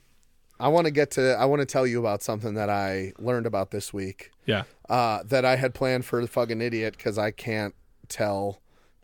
I want to get to, I want to tell you about something that I learned about this week. Yeah. uh, That I had planned for the fucking idiot because I can't tell